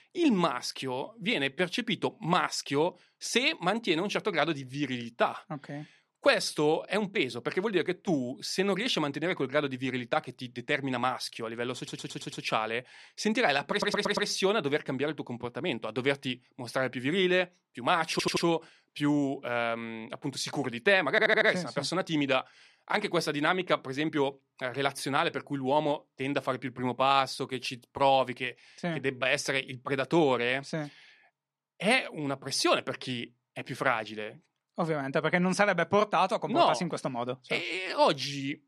Il maschio viene percepito maschio se mantiene un certo grado di virilità. Ok. Questo è un peso perché vuol dire che tu, se non riesci a mantenere quel grado di virilità che ti determina maschio a livello sociale, sentirai la pressione a dover cambiare il tuo comportamento, a doverti mostrare più virile, più macio, più ehm, appunto sicuro di te, magari sì, sei una sì. persona timida. Anche questa dinamica, per esempio, relazionale per cui l'uomo tende a fare più il primo passo, che ci provi, che, sì. che debba essere il predatore, sì. è una pressione per chi è più fragile. Ovviamente, perché non sarebbe portato a comportarsi no, in questo modo. Cioè. E eh, oggi